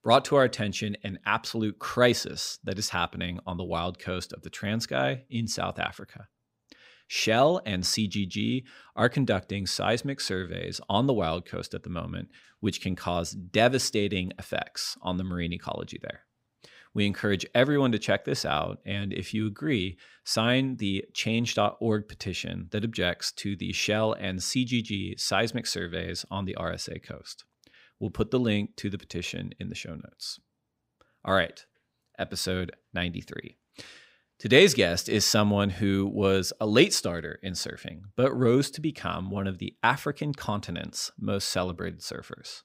brought to our attention an absolute crisis that is happening on the wild coast of the Transguy in South Africa. Shell and CGG are conducting seismic surveys on the wild coast at the moment, which can cause devastating effects on the marine ecology there. We encourage everyone to check this out, and if you agree, sign the Change.org petition that objects to the Shell and CGG seismic surveys on the RSA coast. We'll put the link to the petition in the show notes. All right, episode 93. Today's guest is someone who was a late starter in surfing, but rose to become one of the African continent's most celebrated surfers.